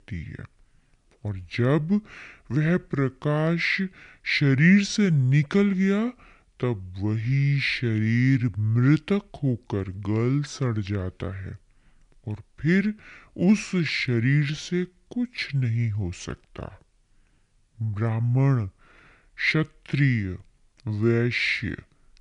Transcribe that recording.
है और जब वह प्रकाश शरीर से निकल गया तब वही शरीर मृतक होकर गल सड़ जाता है और फिर उस शरीर से कुछ नहीं हो सकता ब्राह्मण क्षत्रिय वैश्य